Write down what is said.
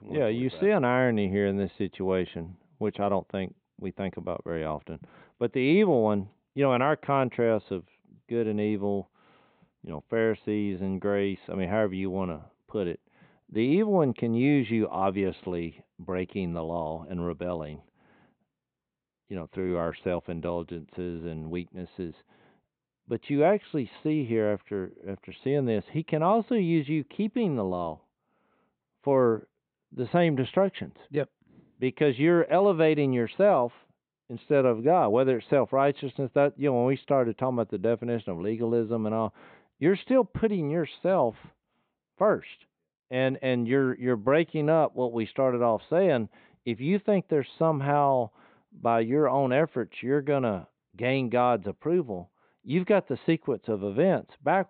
Yeah, you see an irony here in this situation, which I don't think we think about very often. But the evil one, you know, in our contrast of good and evil, you know, Pharisees and grace, I mean, however you want to put it, the evil one can use you, obviously, breaking the law and rebelling. You know, through our self indulgences and weaknesses. But you actually see here after after seeing this, he can also use you keeping the law for the same destructions. Yep. Because you're elevating yourself instead of God, whether it's self-righteousness, that you know, when we started talking about the definition of legalism and all, you're still putting yourself first. And and you're you're breaking up what we started off saying. If you think there's somehow by your own efforts you're going to gain god's approval you've got the sequence of events